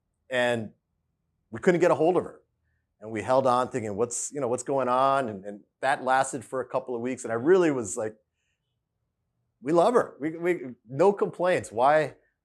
And we couldn't get a hold of her, and we held on, thinking, "What's you know what's going on?" And, and that lasted for a couple of weeks. And I really was like, "We love her. We, we no complaints. Why